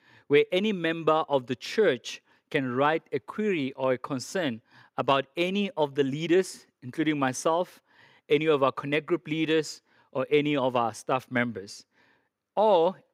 where any member of the church can write a query or a concern about any of the leaders, including myself, any of our Connect Group leaders, or any of our staff members, or